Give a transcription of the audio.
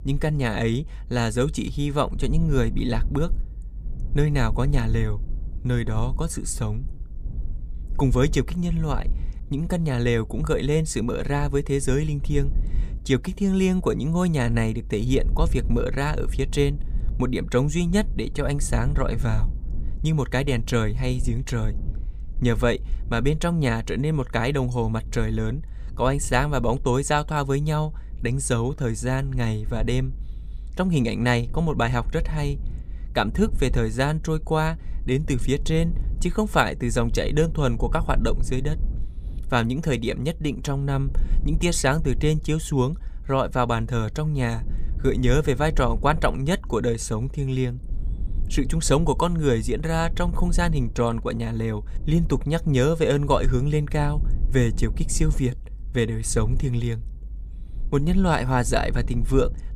Những căn nhà ấy là dấu chỉ hy vọng cho những người bị lạc bước. Nơi nào có nhà lều, nơi đó có sự sống. Cùng với chiều kích nhân loại, những căn nhà lều cũng gợi lên sự mở ra với thế giới linh thiêng. Chiều kích thiêng liêng của những ngôi nhà này được thể hiện qua việc mở ra ở phía trên, một điểm trống duy nhất để cho ánh sáng rọi vào, như một cái đèn trời hay giếng trời. Nhờ vậy mà bên trong nhà trở nên một cái đồng hồ mặt trời lớn, có ánh sáng và bóng tối giao thoa với nhau đánh dấu thời gian ngày và đêm. Trong hình ảnh này có một bài học rất hay. Cảm thức về thời gian trôi qua đến từ phía trên, chứ không phải từ dòng chảy đơn thuần của các hoạt động dưới đất. Vào những thời điểm nhất định trong năm, những tia sáng từ trên chiếu xuống, rọi vào bàn thờ trong nhà, gợi nhớ về vai trò quan trọng nhất của đời sống thiêng liêng. Sự chung sống của con người diễn ra trong không gian hình tròn của nhà lều liên tục nhắc nhớ về ơn gọi hướng lên cao, về chiều kích siêu Việt, về đời sống thiêng liêng một nhân loại hòa giải và thịnh vượng